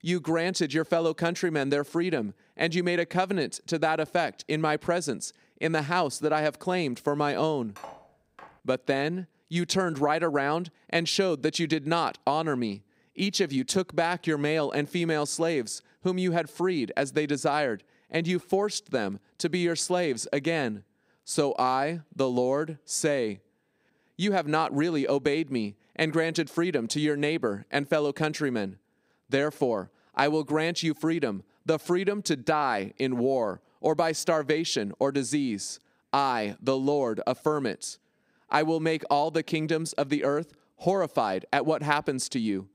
You granted your fellow countrymen their freedom, and you made a covenant to that effect in my presence in the house that I have claimed for my own. But then, you turned right around and showed that you did not honor me. Each of you took back your male and female slaves, whom you had freed as they desired, and you forced them to be your slaves again. So I, the Lord, say You have not really obeyed me and granted freedom to your neighbor and fellow countrymen. Therefore, I will grant you freedom the freedom to die in war or by starvation or disease. I, the Lord, affirm it. I will make all the kingdoms of the earth horrified at what happens to you.